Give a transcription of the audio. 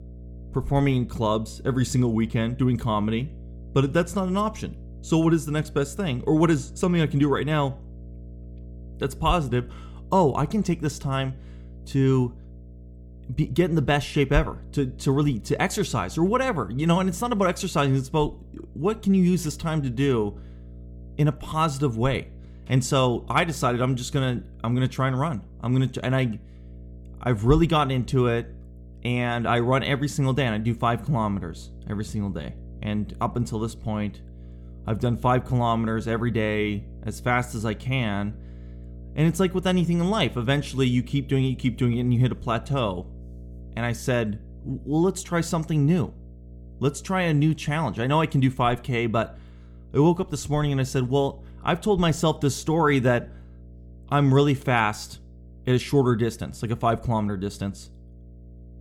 performing in clubs every single weekend doing comedy, but that's not an option. So what is the next best thing? Or what is something I can do right now? That's positive. Oh, I can take this time to be, get in the best shape ever, to to really to exercise or whatever. You know, and it's not about exercising, it's about what can you use this time to do in a positive way? And so I decided I'm just going to I'm going to try and run. I'm going to and I I've really gotten into it. And I run every single day and I do five kilometers every single day. And up until this point, I've done five kilometers every day as fast as I can. And it's like with anything in life, eventually you keep doing it, you keep doing it, and you hit a plateau. And I said, Well, let's try something new. Let's try a new challenge. I know I can do 5K, but I woke up this morning and I said, Well, I've told myself this story that I'm really fast at a shorter distance, like a five kilometer distance